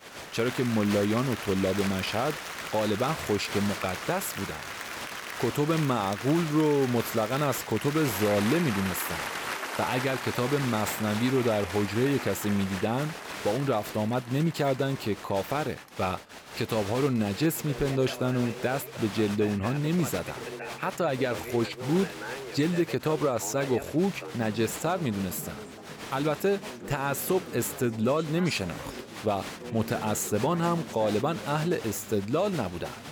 چرا که ملایان و طلاب مشهد غالبا خشک مقدس بودن. کتب معقول رو مطلقا از کتب زاله میدونستن. و اگر کتاب مصنوی رو در حجره ی کسی میدیدن با اون رفت آمد نمیکردن که کافره و کتابها رو نجس میپنداشتن و دست به جلد اونها نمی زدن. حتی اگر خشک بود جلد کتاب را از سگ و خوک نجستر می دونستن. البته تعصب استدلال نمی شناخت و متعصبان هم غالبا اهل استدلال نبودن